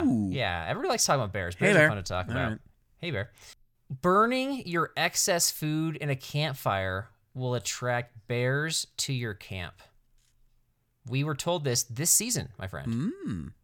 Yeah. Everybody likes talking about bears. Bears hey bear. are Fun to talk all about. Right. Hey, bear. Burning your excess food in a campfire will attract bears to your camp. We were told this this season, my friend. Mm.